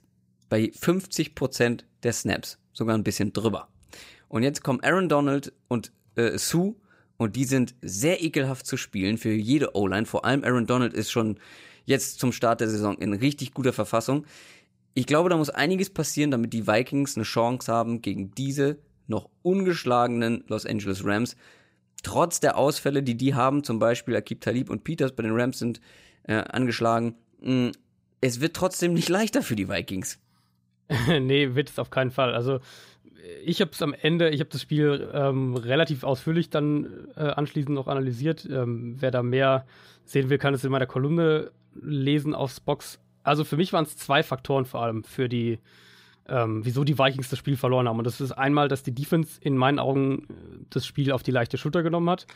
Bei 50% der Snaps. Sogar ein bisschen drüber. Und jetzt kommen Aaron Donald und äh, Sue. Und die sind sehr ekelhaft zu spielen für jede O-Line. Vor allem Aaron Donald ist schon jetzt zum Start der Saison in richtig guter Verfassung. Ich glaube, da muss einiges passieren, damit die Vikings eine Chance haben gegen diese noch ungeschlagenen Los Angeles Rams. Trotz der Ausfälle, die die haben, zum Beispiel Akib Talib und Peters bei den Rams sind äh, angeschlagen, es wird trotzdem nicht leichter für die Vikings. nee, wird es auf keinen Fall. Also ich habe es am Ende, ich habe das Spiel ähm, relativ ausführlich dann äh, anschließend noch analysiert. Ähm, wer da mehr sehen will, kann es in meiner Kolumne lesen aufs Box. Also für mich waren es zwei Faktoren vor allem. Für die ähm, wieso die Vikings das Spiel verloren haben. Und das ist einmal, dass die Defense in meinen Augen das Spiel auf die leichte Schulter genommen hat.